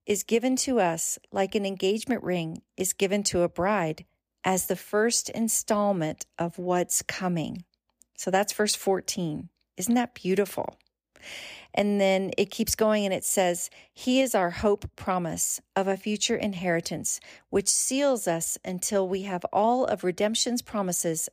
is given to us like an engagement ring is given to a bride. As the first installment of what's coming. So that's verse 14. Isn't that beautiful? And then it keeps going and it says, He is our hope, promise of a future inheritance, which seals us until we have all of redemption's promises